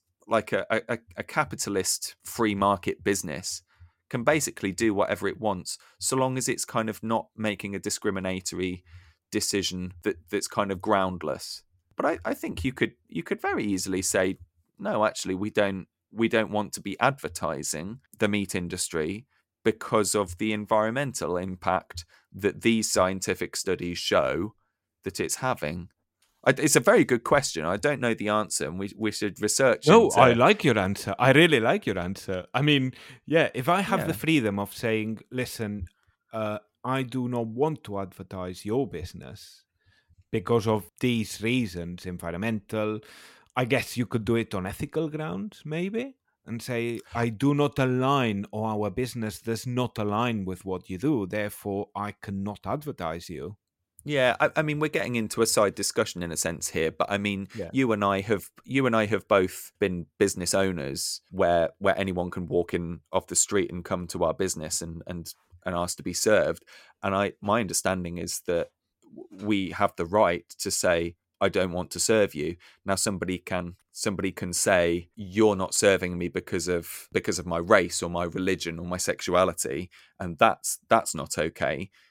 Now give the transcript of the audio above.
like a a, a capitalist free market business can basically do whatever it wants, so long as it's kind of not making a discriminatory decision that that's kind of groundless but i i think you could you could very easily say no actually we don't we don't want to be advertising the meat industry because of the environmental impact that these scientific studies show that it's having I, it's a very good question i don't know the answer and we, we should research oh no, i it. like your answer i really like your answer i mean yeah if i have yeah. the freedom of saying listen uh I do not want to advertise your business because of these reasons, environmental. I guess you could do it on ethical grounds, maybe, and say I do not align, or our business does not align with what you do. Therefore, I cannot advertise you. Yeah, I, I mean, we're getting into a side discussion in a sense here, but I mean, yeah. you and I have you and I have both been business owners where where anyone can walk in off the street and come to our business and and. And asked to be served, and I, my understanding is that w- we have the right to say I don't want to serve you. Now somebody can somebody can say you're not serving me because of because of my race or my religion or my sexuality, and that's that's not okay.